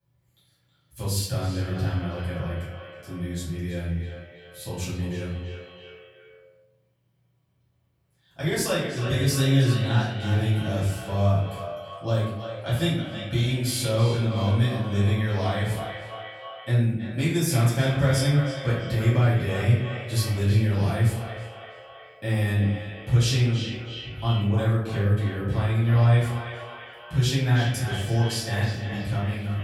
I feel stunned every time I look at like the news media and Social media. I guess, like, the biggest thing is not giving a fuck. Like, I think being so in the moment and living your life, and maybe this sounds kind of depressing, but day by day, just living your life and pushing on whatever character you're playing in your life pushing that to the full extent and becoming